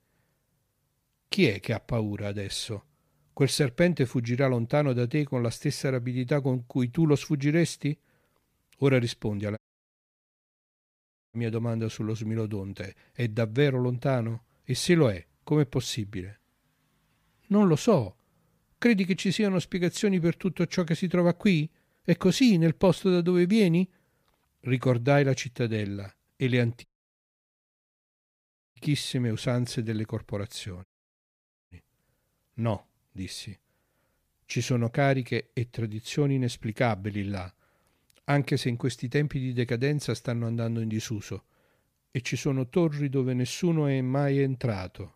Chi è che ha paura adesso? Quel serpente fuggirà lontano da te con la stessa rapidità con cui tu lo sfuggiresti? Ora rispondi alla mia domanda sullo smilodonte. È davvero lontano? E se lo è, com'è possibile? Non lo so. Credi che ci siano spiegazioni per tutto ciò che si trova qui? È così nel posto da dove vieni? Ricordai la cittadella e le antichissime usanze delle corporazioni. No, dissi, ci sono cariche e tradizioni inesplicabili là, anche se in questi tempi di decadenza stanno andando in disuso, e ci sono torri dove nessuno è mai entrato,